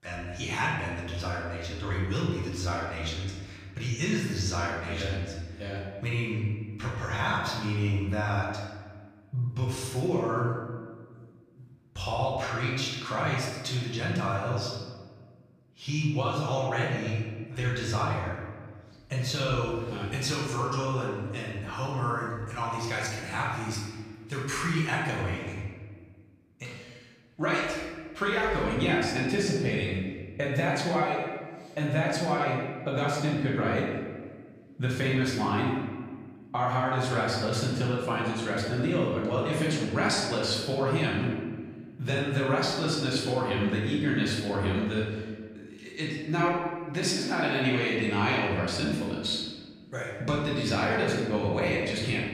been he had been the desire of nations or he will be the desire of nations but he is the desire of nations yeah, yeah. meaning per- perhaps meaning that before Paul preached Christ to the gentiles he was already their desire and so huh. and so Virgil and and Homer and, and all these guys can have these they're pre echoing it- Right. Pre echoing, yes, anticipating. And that's why and that's why Augustine could write the famous line Our heart is restless until it finds its rest in the O Lord. Well, if it's restless for him, then the restlessness for him, the eagerness for him, the it's now this is not in any way a denial of our sinfulness. Right. But the desire doesn't go away, it just can't